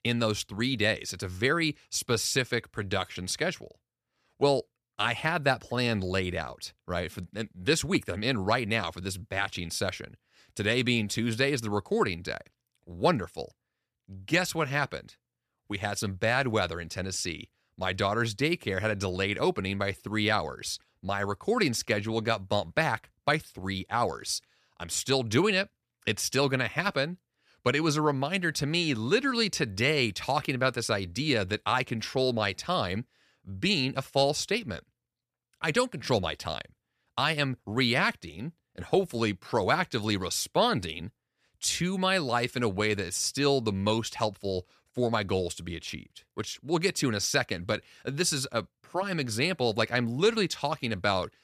in those three days it's a very specific production schedule well I had that plan laid out, right? For this week that I'm in right now for this batching session. Today, being Tuesday, is the recording day. Wonderful. Guess what happened? We had some bad weather in Tennessee. My daughter's daycare had a delayed opening by three hours. My recording schedule got bumped back by three hours. I'm still doing it, it's still going to happen. But it was a reminder to me, literally today, talking about this idea that I control my time being a false statement. I don't control my time. I am reacting and hopefully proactively responding to my life in a way that is still the most helpful for my goals to be achieved, which we'll get to in a second. But this is a prime example of like I'm literally talking about